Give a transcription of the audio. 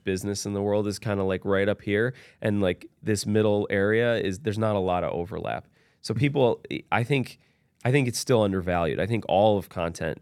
business in the world is kind of like right up here and like this middle area is there's not a lot of overlap so people i think I think it's still undervalued. I think all of content